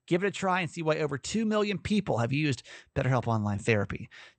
Give it a try and see why over two million people have used BetterHelp online therapy.